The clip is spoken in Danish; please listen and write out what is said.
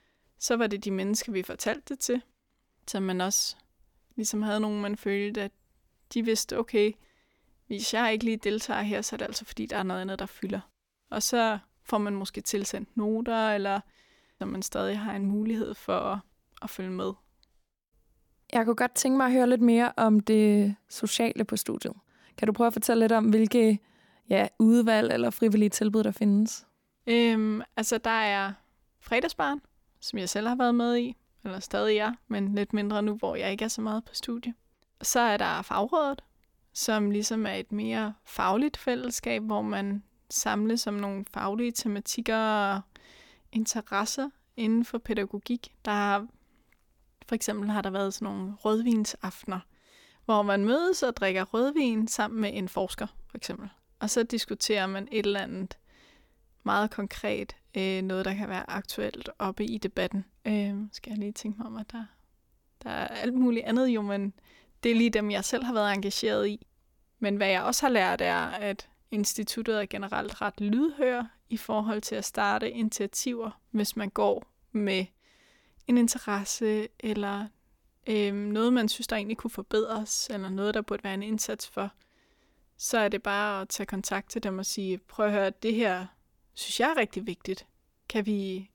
så var det de mennesker, vi fortalte det til. Så man også ligesom havde nogen, man følte, at de vidste, okay, hvis jeg ikke lige deltager her, så er det altså fordi, der er noget andet, der fylder. Og så får man måske tilsendt noter, eller så man stadig har en mulighed for at, at følge med. Jeg kunne godt tænke mig at høre lidt mere om det sociale på studiet. Kan du prøve at fortælle lidt om, hvilke ja, udvalg eller frivillige tilbud, der findes? Øhm, altså, der er fredagsbarn, som jeg selv har været med i. Eller stadig er, men lidt mindre nu, hvor jeg ikke er så meget på studie. Og så er der fagrådet, som ligesom er et mere fagligt fællesskab, hvor man samler som nogle faglige tematikker og interesser inden for pædagogik. Der for eksempel har der været sådan nogle rødvinsaftener, hvor man mødes og drikker rødvin sammen med en forsker, for eksempel. Og så diskuterer man et eller andet meget konkret øh, noget, der kan være aktuelt oppe i debatten. Øh, skal jeg lige tænke mig om, at der, der er alt muligt andet jo, men det er lige dem, jeg selv har været engageret i. Men hvad jeg også har lært er, at instituttet er generelt ret lydhør i forhold til at starte initiativer, hvis man går med en interesse, eller øh, noget, man synes, der egentlig kunne forbedres, eller noget, der burde være en indsats for, så er det bare at tage kontakt til dem og sige, prøv at høre, det her synes jeg er rigtig vigtigt. kan vi